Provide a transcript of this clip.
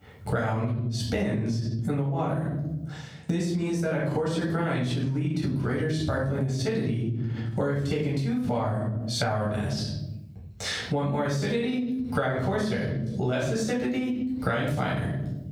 ground, spins in the water. This means that a coarser grind should lead to greater sparkling acidity, or if taken too far, sourness. Want more acidity? Grind coarser. Less acidity, grind finer.